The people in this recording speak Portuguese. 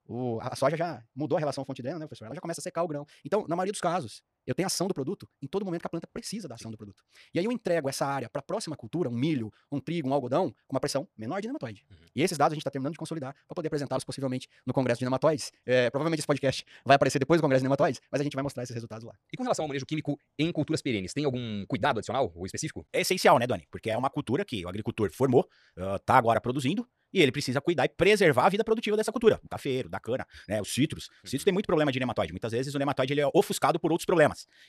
o, a, a soja já mudou a relação fonte-dreno, né, professor? Ela já começa a secar o grão. Então, na maioria dos casos, eu tenho ação do produto em todo momento que a planta precisa da ação Sim. do produto, e aí eu entrego essa área para próxima cultura: um milho. Um trigo, um algodão, com uma pressão menor de nematoide. Uhum. E esses dados a gente está terminando de consolidar para poder apresentá-los possivelmente no Congresso de Nematóides. É, provavelmente esse podcast vai aparecer depois do Congresso de Nematoides, mas a gente vai mostrar esses resultados lá. E com relação ao manejo químico em culturas perenes, tem algum cuidado adicional ou específico? É essencial, né, Dani? Porque é uma cultura que o agricultor formou. Uh, tá agora produzindo e ele precisa cuidar e preservar a vida produtiva dessa cultura, o cafeiro o da cana, né? os citros os uhum. citros tem muito problema de nematóide muitas vezes o nematóide ele é ofuscado por outros problemas